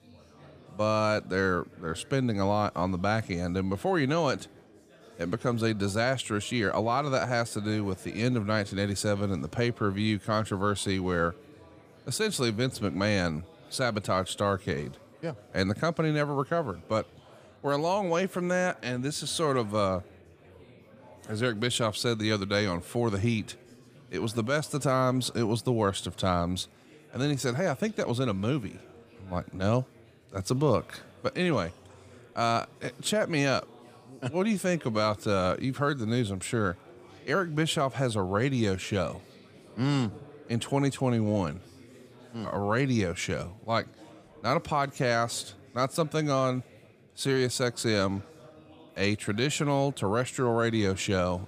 But they're they're spending a lot on the back end, and before you know it, it becomes a disastrous year. A lot of that has to do with the end of nineteen eighty seven and the pay per view controversy, where essentially Vince McMahon sabotaged Starcade, yeah, and the company never recovered. But we're a long way from that, and this is sort of, uh, as Eric Bischoff said the other day on For the Heat, it was the best of times, it was the worst of times, and then he said, "Hey, I think that was in a movie." I am like, "No." That's a book. But anyway, uh chat me up. What do you think about uh you've heard the news, I'm sure. Eric Bischoff has a radio show mm. in 2021. Mm. A radio show. Like, not a podcast, not something on Sirius XM, a traditional terrestrial radio show